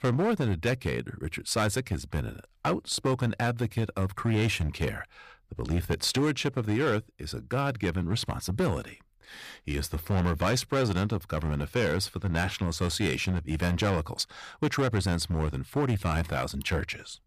For more than a decade, Richard Sizek has been an outspoken advocate of creation care, the belief that stewardship of the earth is a God given responsibility. He is the former vice president of government affairs for the National Association of Evangelicals, which represents more than 45,000 churches.